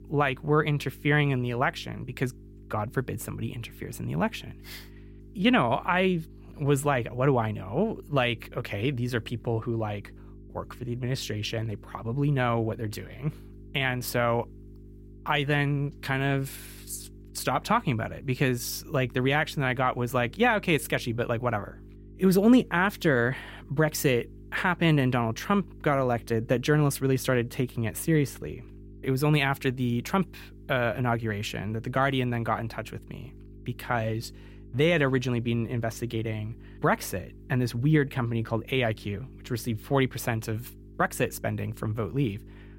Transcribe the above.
like we're interfering in the election because god forbid somebody interferes in the election. You know, I was like, what do I know? Like, okay, these are people who like work for the administration, they probably know what they're doing. And so I then kind of stopped talking about it because like the reaction that I got was like, yeah, okay, it's sketchy, but like whatever. It was only after Brexit Happened and Donald Trump got elected, that journalists really started taking it seriously. It was only after the Trump uh, inauguration that The Guardian then got in touch with me because they had originally been investigating Brexit and this weird company called AIQ, which received 40% of Brexit spending from vote leave.